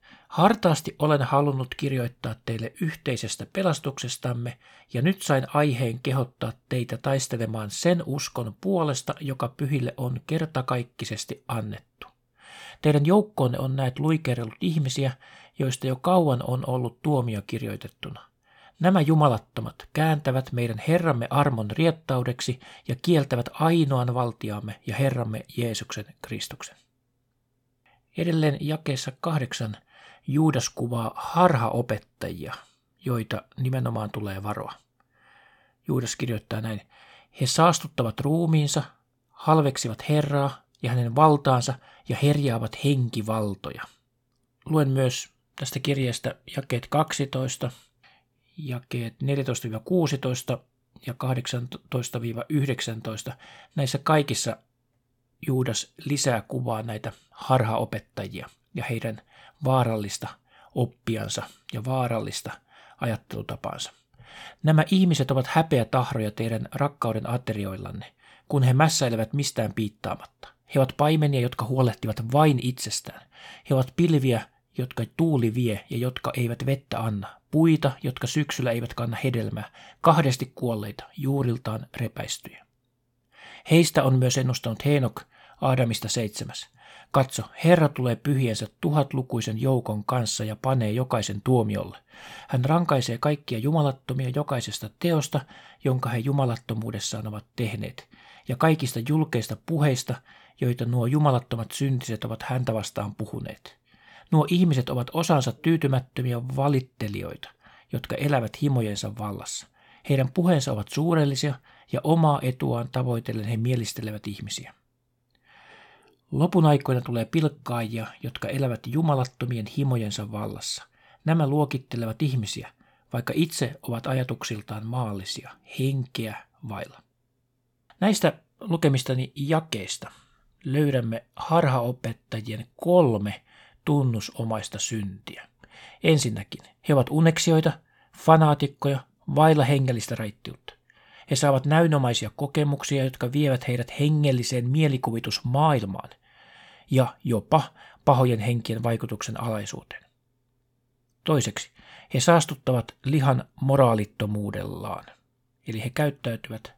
hartaasti olen halunnut kirjoittaa teille yhteisestä pelastuksestamme ja nyt sain aiheen kehottaa teitä taistelemaan sen uskon puolesta, joka pyhille on kertakaikkisesti annettu. Teidän joukkoonne on näet luikerellut ihmisiä, joista jo kauan on ollut tuomio kirjoitettuna. Nämä jumalattomat kääntävät meidän Herramme armon riettaudeksi ja kieltävät ainoan valtiamme ja Herramme Jeesuksen Kristuksen. Edelleen jakeessa kahdeksan Juudas kuvaa harhaopettajia, joita nimenomaan tulee varoa. Juudas kirjoittaa näin, he saastuttavat ruumiinsa, halveksivat Herraa ja hänen valtaansa ja herjaavat henkivaltoja. Luen myös Tästä kirjasta jakeet 12, jakeet 14-16 ja 18-19, näissä kaikissa Juudas lisää kuvaa näitä harhaopettajia ja heidän vaarallista oppiansa ja vaarallista ajattelutapaansa. Nämä ihmiset ovat häpeä tahroja teidän rakkauden aterioillanne, kun he mässäilevät mistään piittaamatta. He ovat paimenia, jotka huolehtivat vain itsestään. He ovat pilviä jotka tuuli vie ja jotka eivät vettä anna, puita, jotka syksyllä eivät kanna hedelmää, kahdesti kuolleita, juuriltaan repäistyjä. Heistä on myös ennustanut henok. Aadamista seitsemäs. Katso, Herra tulee pyhiensä tuhatlukuisen joukon kanssa ja panee jokaisen tuomiolle. Hän rankaisee kaikkia jumalattomia jokaisesta teosta, jonka he jumalattomuudessaan ovat tehneet, ja kaikista julkeista puheista, joita nuo jumalattomat syntiset ovat häntä vastaan puhuneet. Nuo ihmiset ovat osansa tyytymättömiä valittelijoita, jotka elävät himojensa vallassa. Heidän puheensa ovat suurellisia ja omaa etuaan tavoitellen he mielistelevät ihmisiä. Lopunaikoina tulee pilkkaajia, jotka elävät jumalattomien himojensa vallassa. Nämä luokittelevat ihmisiä, vaikka itse ovat ajatuksiltaan maallisia, henkeä vailla. Näistä lukemistani jakeista löydämme harhaopettajien kolme tunnusomaista syntiä. Ensinnäkin he ovat uneksioita, fanaatikkoja, vailla hengellistä raittiutta. He saavat näynomaisia kokemuksia, jotka vievät heidät hengelliseen mielikuvitusmaailmaan ja jopa pahojen henkien vaikutuksen alaisuuteen. Toiseksi, he saastuttavat lihan moraalittomuudellaan, eli he käyttäytyvät